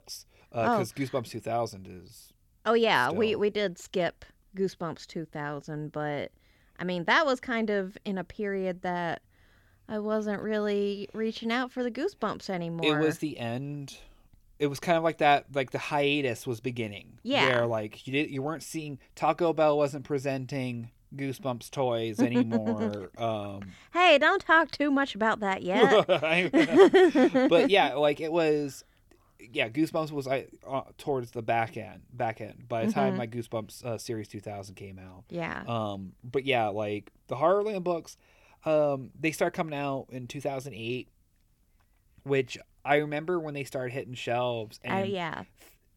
because uh, oh. Goosebumps 2000 is. Oh yeah, still... we we did skip Goosebumps 2000, but I mean that was kind of in a period that I wasn't really reaching out for the Goosebumps anymore. It was the end. It was kind of like that, like the hiatus was beginning. Yeah, where like you did, you weren't seeing Taco Bell wasn't presenting Goosebumps toys anymore. um, hey, don't talk too much about that yet. but yeah, like it was, yeah, Goosebumps was uh, towards the back end. Back end. By the time mm-hmm. my Goosebumps uh, series two thousand came out. Yeah. Um. But yeah, like the Horrorland books, um, they start coming out in two thousand eight, which. I remember when they started hitting shelves and uh, yeah.